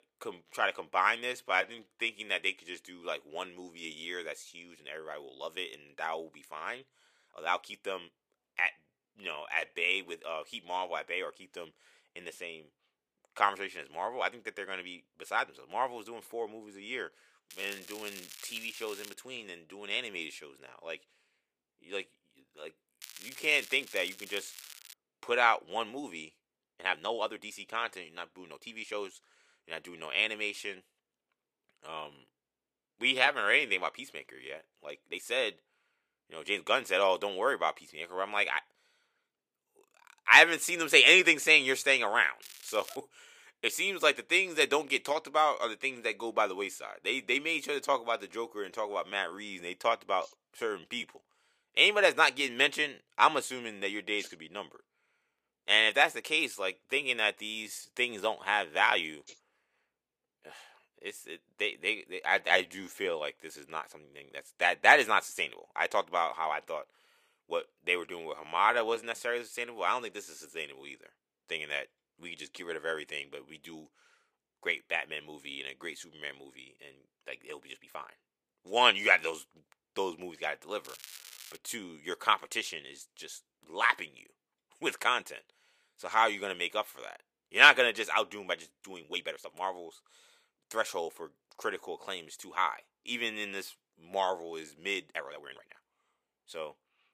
com- try to combine this, but I think thinking that they could just do like one movie a year that's huge and everybody will love it and that will be fine. Or that'll keep them at you know, at bay with uh, keep Marvel at bay or keep them in the same conversation is Marvel I think that they're gonna be beside themselves Marvel's doing four movies a year and doing TV shows in between and doing animated shows now like like like you can't think that you can just put out one movie and have no other DC content you're not doing no TV shows you're not doing no animation um we haven't heard anything about peacemaker yet like they said you know James Gunn said oh don't worry about peacemaker but I'm like I I haven't seen them say anything saying you're staying around so it seems like the things that don't get talked about are the things that go by the wayside. They they made sure to talk about the Joker and talk about Matt Reeves and they talked about certain people. Anybody that's not getting mentioned, I'm assuming that your days could be numbered. And if that's the case, like thinking that these things don't have value, it's it, they, they they I I do feel like this is not something that's that that is not sustainable. I talked about how I thought what they were doing with Hamada wasn't necessarily sustainable. I don't think this is sustainable either. Thinking that we can just get rid of everything, but we do great Batman movie and a great Superman movie, and like it'll be, just be fine. One, you got those those movies got to deliver, but two, your competition is just lapping you with content. So how are you gonna make up for that? You're not gonna just outdo them by just doing way better stuff. Marvel's threshold for critical acclaim is too high, even in this Marvel is mid era that we're in right now. So